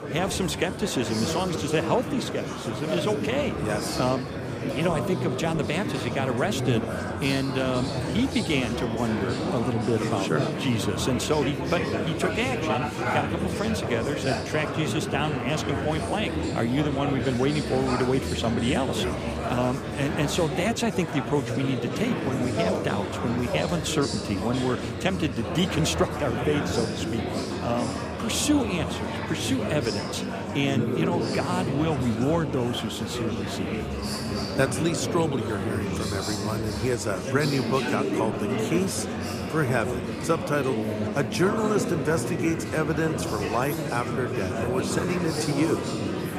have some skepticism as long as there's a healthy skepticism is okay yes. Um, you know, I think of John the Baptist, he got arrested and um, he began to wonder a little bit about sure. Jesus. And so he, but he took action, got a couple friends together, said, track Jesus down and ask him point blank, are you the one we've been waiting for? Or are we to wait for somebody else? Yeah. Um, and, and so that's, I think, the approach we need to take when we have doubts, when we have uncertainty, when we're tempted to deconstruct our faith, so to speak, um, pursue answers, pursue evidence. And, you know, God will reward those who sincerely seek him. That's Lee Strobel, you're hearing from everyone. And he has a brand new book out called The Case for Heaven, subtitled A Journalist Investigates Evidence for Life After Death. And we're sending it to you